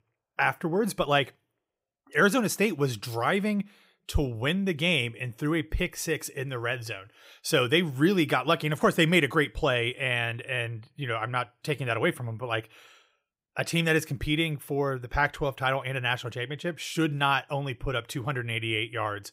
afterwards, but like Arizona State was driving to win the game and threw a pick six in the red zone. So they really got lucky and of course they made a great play and and you know I'm not taking that away from them but like a team that is competing for the Pac-12 title and a national championship should not only put up 288 yards